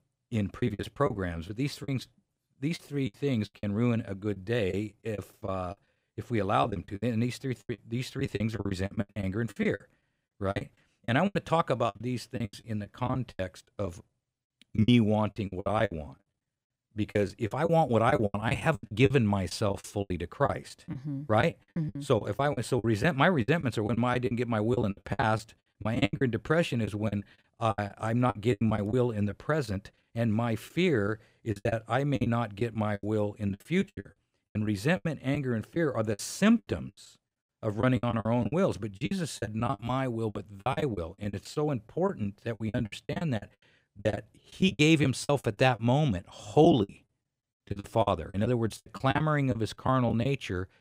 in previous programs, but these three things. These three things can ruin a good day if uh, if we allow them to. Then these three, three these three things are resentment, anger, and fear, right? And I want to talk about these things in the context of me wanting what I want, because if I want what I want, I haven't given myself fully to Christ, mm-hmm. right? Mm-hmm. So if I so resent my resentments are when my, I didn't get my will in the past. My anger and depression is when uh, I'm not getting my will in the present, and my fear. is is that i may not get my will in the future and resentment anger and fear are the symptoms of running on our own wills but jesus said not my will but thy will and it's so important that we understand that that he gave himself at that moment wholly to the father in other words the clamoring of his carnal nature